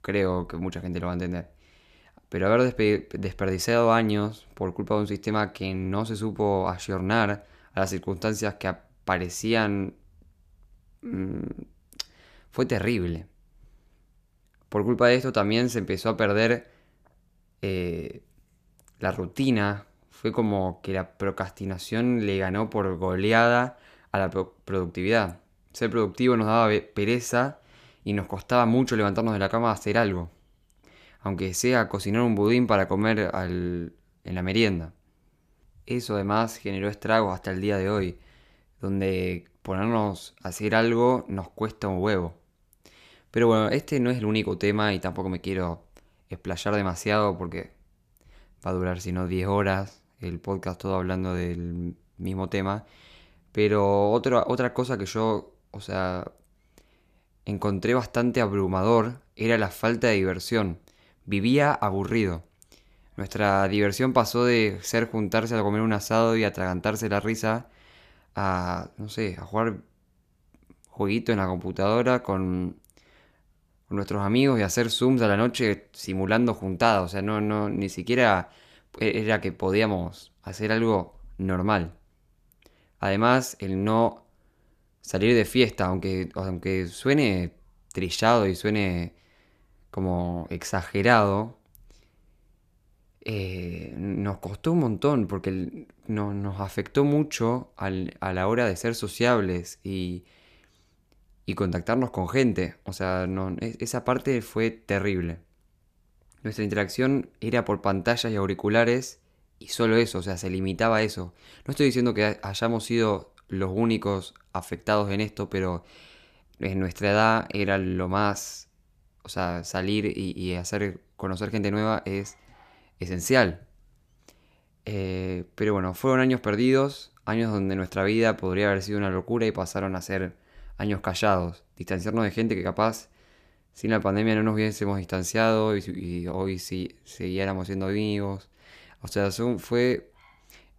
creo que mucha gente lo va a entender. Pero haber desperdiciado años por culpa de un sistema que no se supo ayornar a las circunstancias que aparecían fue terrible. Por culpa de esto también se empezó a perder eh, la rutina. Fue como que la procrastinación le ganó por goleada a la productividad. Ser productivo nos daba pereza y nos costaba mucho levantarnos de la cama a hacer algo. Aunque sea cocinar un budín para comer al, en la merienda. Eso además generó estragos hasta el día de hoy. Donde ponernos a hacer algo nos cuesta un huevo. Pero bueno, este no es el único tema y tampoco me quiero explayar demasiado porque va a durar sino 10 horas el podcast todo hablando del mismo tema. Pero otro, otra cosa que yo... O sea, encontré bastante abrumador. Era la falta de diversión. Vivía aburrido. Nuestra diversión pasó de ser juntarse a comer un asado y atragantarse la risa a, no sé, a jugar jueguito en la computadora con nuestros amigos y hacer Zooms a la noche simulando juntadas. O sea, no, no, ni siquiera era que podíamos hacer algo normal. Además, el no... Salir de fiesta, aunque, aunque suene trillado y suene como exagerado, eh, nos costó un montón porque el, no, nos afectó mucho al, a la hora de ser sociables y, y contactarnos con gente. O sea, no, es, esa parte fue terrible. Nuestra interacción era por pantallas y auriculares y solo eso, o sea, se limitaba a eso. No estoy diciendo que hayamos sido los únicos afectados en esto, pero en nuestra edad era lo más, o sea, salir y, y hacer conocer gente nueva es esencial. Eh, pero bueno, fueron años perdidos, años donde nuestra vida podría haber sido una locura y pasaron a ser años callados, distanciarnos de gente que capaz sin la pandemia no nos hubiésemos distanciado y, y hoy si sí, siguiéramos siendo amigos, o sea, son, fue